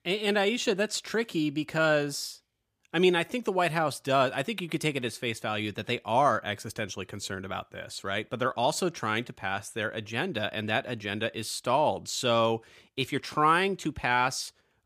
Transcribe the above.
And, and Aisha, that's tricky because, I mean, I think the White House does, I think you could take it as face value that they are existentially concerned about this, right? But they're also trying to pass their agenda, and that agenda is stalled. So if you're trying to pass